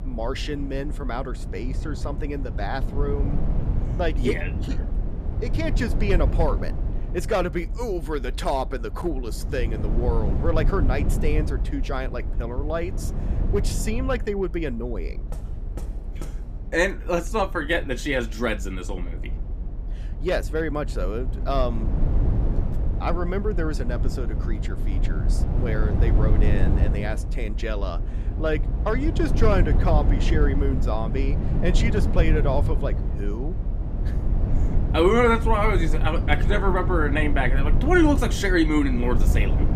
Martian men from outer space or something in the bathroom. Like yeah, it, it can't just be an apartment. It's gotta be over the top and the coolest thing in the world. Where like her nightstands are two giant like pillar lights, which seem like they would be annoying. And let's not forget that she has dreads in this whole movie. Yes, very much so. Um th- I remember there was an episode of Creature Features where they wrote in and they asked Tangela, like, are you just trying to copy Sherry Moon Zombie? And she just played it off of, like, who? I that's what I was using. I could never remember her name back. And I'm like, 20 looks like Sherry Moon in Lords of Salem.